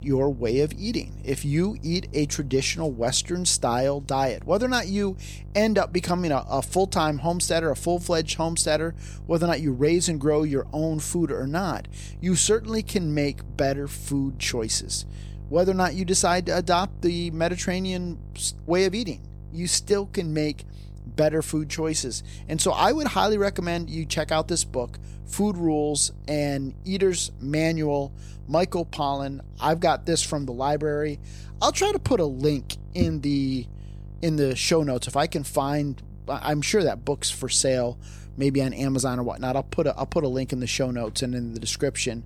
your way of eating. If you eat a traditional Western style diet, whether or not you end up becoming a, a full time homesteader, a full fledged homesteader, whether or not you raise and grow your own food or not, you certainly can make better food choices. Whether or not you decide to adopt the Mediterranean way of eating, you still can make Better food choices, and so I would highly recommend you check out this book, "Food Rules and Eaters Manual." Michael Pollan. I've got this from the library. I'll try to put a link in the in the show notes if I can find. I'm sure that book's for sale, maybe on Amazon or whatnot. I'll put a, I'll put a link in the show notes and in the description,